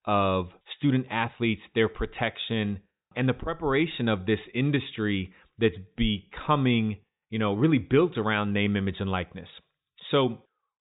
of student athletes, their protection, and the preparation of this industry that's becoming, you know, really built around name, image, and likeness. So,